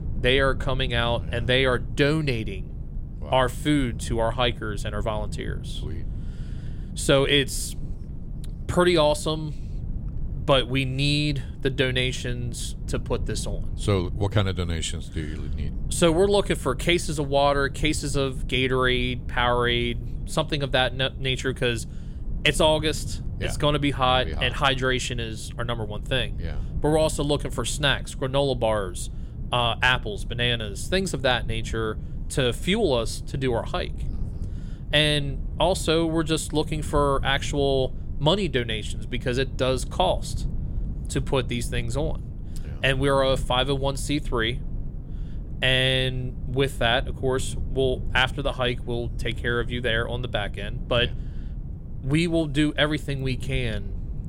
They are coming out oh, yeah. and they are donating wow. our food to our hikers and our volunteers. Sweet. So it's. Pretty awesome, but we need the donations to put this on. So, what kind of donations do you need? So, we're looking for cases of water, cases of Gatorade, Powerade, something of that nature, because it's August, yeah. it's going to be hot, and hydration is our number one thing. Yeah. But we're also looking for snacks, granola bars, uh, apples, bananas, things of that nature to fuel us to do our hike. Mm-hmm. And also, we're just looking for actual money donations because it does cost to put these things on. Yeah. And we're a 501c3. And with that, of course, we'll after the hike we'll take care of you there on the back end, but yeah. we will do everything we can